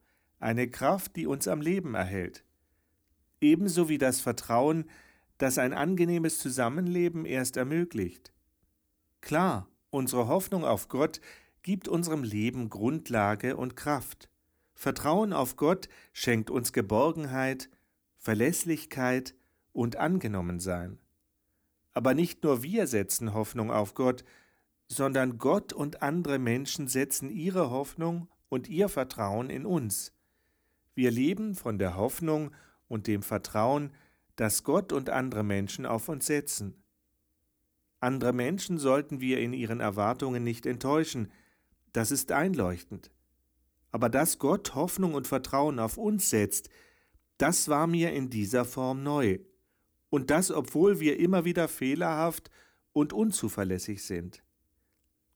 eine Kraft, die uns am Leben erhält. Ebenso wie das Vertrauen, das ein angenehmes Zusammenleben erst ermöglicht. Klar, unsere Hoffnung auf Gott ist, gibt unserem Leben Grundlage und Kraft. Vertrauen auf Gott schenkt uns Geborgenheit, Verlässlichkeit und angenommen sein. Aber nicht nur wir setzen Hoffnung auf Gott, sondern Gott und andere Menschen setzen ihre Hoffnung und ihr Vertrauen in uns. Wir leben von der Hoffnung und dem Vertrauen, das Gott und andere Menschen auf uns setzen. Andere Menschen sollten wir in ihren Erwartungen nicht enttäuschen. Das ist einleuchtend. Aber dass Gott Hoffnung und Vertrauen auf uns setzt, das war mir in dieser Form neu. Und das obwohl wir immer wieder fehlerhaft und unzuverlässig sind.